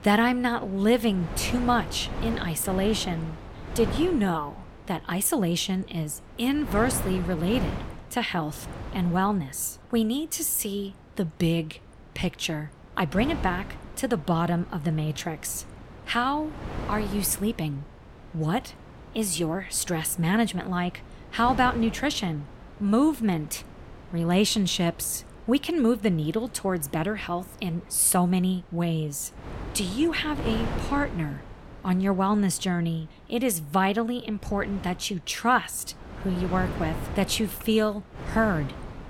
That I'm not living too much in isolation. Did you know that isolation is inversely related to health and wellness? We need to see the big picture. I bring it back to the bottom of the matrix. How are you sleeping? What is your stress management like? How about nutrition, movement, relationships? We can move the needle towards better health in so many ways. Do you have a partner on your wellness journey? It is vitally important that you trust who you work with, that you feel heard.